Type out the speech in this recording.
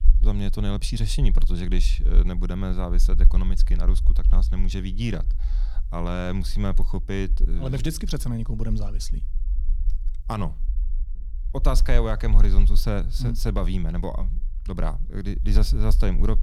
za mě je to nejlepší řešení, protože když nebudeme záviset ekonomicky na Rusku, tak nás nemůže vydírat. Ale musíme pochopit. Ale my vždycky přece na někoho budeme závislí? Ano. Otázka je, o jakém horizontu se se, se bavíme. nebo Dobrá, kdy, když zastavím u